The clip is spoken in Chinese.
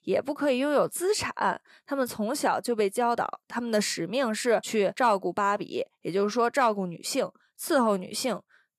也不可以拥有资产。他们从小就被教导，他们的使命是去照顾芭比，也就是说照顾女性、伺候女性。